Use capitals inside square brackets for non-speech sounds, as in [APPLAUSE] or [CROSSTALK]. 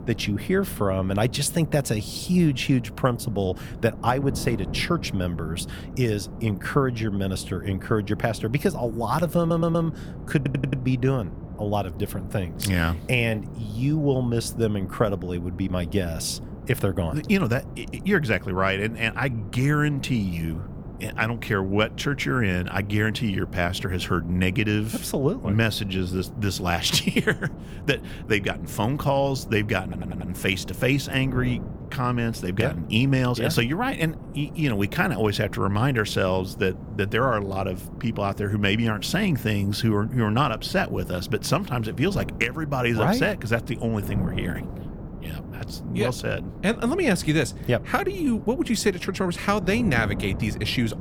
that you hear from. and i just think that's a huge, huge principle that i would say to church members is encourage your minister, encourage your pastor because a lot of them could be doing a lot of different things yeah and you will miss them incredibly would be my guess if they're gone you know that you're exactly right and, and i guarantee you i don't care what church you're in i guarantee your pastor has heard negative Absolutely. messages this this last year [LAUGHS] that they've gotten phone calls they've gotten face-to-face angry Comments. They've gotten yeah. emails, yeah. and so you're right. And you know, we kind of always have to remind ourselves that that there are a lot of people out there who maybe aren't saying things, who are who are not upset with us. But sometimes it feels like everybody's right? upset because that's the only thing we're hearing. Yeah, that's well yeah. said. And, and let me ask you this: Yeah, how do you? What would you say to church members how they navigate these issues